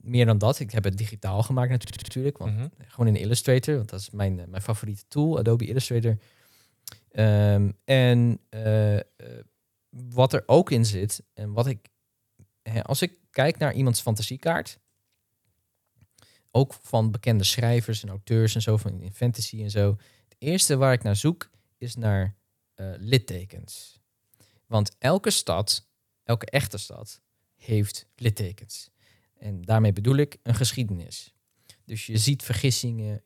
meer dan dat. Ik heb het digitaal gemaakt, natuurlijk. Want mm-hmm. gewoon in Illustrator, want dat is mijn, mijn favoriete tool, Adobe Illustrator. Um, en uh, wat er ook in zit en wat ik hè, als ik kijk naar iemands fantasiekaart, ook van bekende schrijvers en auteurs en zo van fantasy en zo, het eerste waar ik naar zoek is naar uh, littekens, want elke stad, elke echte stad heeft littekens en daarmee bedoel ik een geschiedenis. Dus je ziet vergissingen,